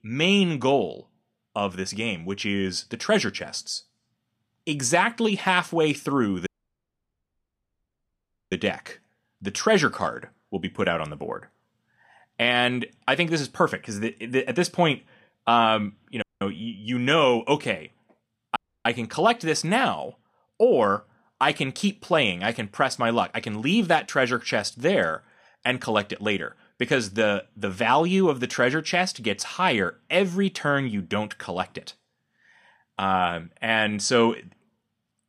main goal of this game, which is the treasure chests. Exactly halfway through the deck, the treasure card will be put out on the board. And I think this is perfect because at this point, um, you know, y- you know, okay, I can collect this now or. I can keep playing. I can press my luck. I can leave that treasure chest there and collect it later because the the value of the treasure chest gets higher every turn you don't collect it. Um, and so,